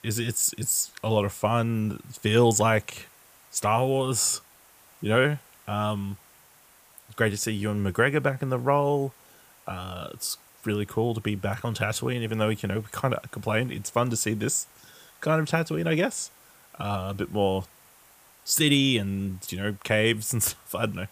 Is it's it's a lot of fun. It feels like Star Wars, you know? Um, it's great to see you and McGregor back in the role. Uh, it's really cool to be back on Tatooine, even though we can you know, kinda complain. It's fun to see this kind of Tatooine, I guess. Uh, a bit more City and you know caves and stuff i don't